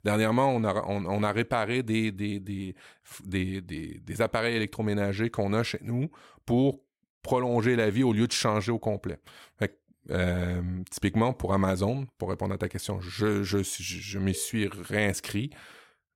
Dernièrement, on a, on, on a réparé des, des, des, des, des, des appareils électroménagers qu'on a chez nous pour prolonger la vie au lieu de changer au complet que, euh, typiquement pour Amazon pour répondre à ta question je je je me suis réinscrit